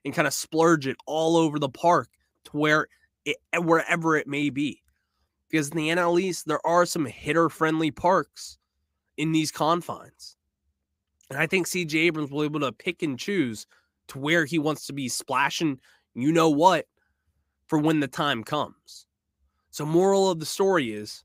and kind of splurge it all over the park to where it, wherever it may be because in the NL East there are some hitter friendly parks in these confines and I think CJ Abrams will be able to pick and choose to where he wants to be splashing you know what for when the time comes so moral of the story is